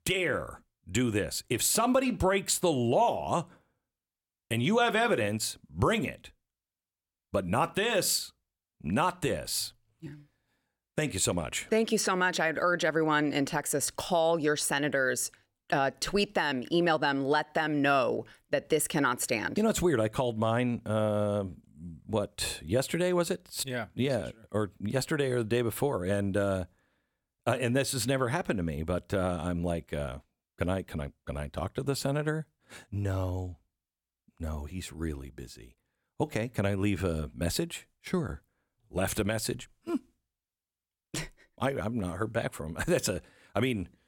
dare do this. If somebody breaks the law and you have evidence, bring it. But not this, not this. Yeah. Thank you so much. Thank you so much. I'd urge everyone in Texas call your senators. Uh, tweet them email them let them know that this cannot stand you know it's weird i called mine uh what yesterday was it yeah yeah, yeah so or yesterday or the day before and uh, uh and this has never happened to me but uh i'm like uh can i can i can i talk to the senator no no he's really busy okay can i leave a message sure left a message hm. i i have not heard back from him. that's a I mean,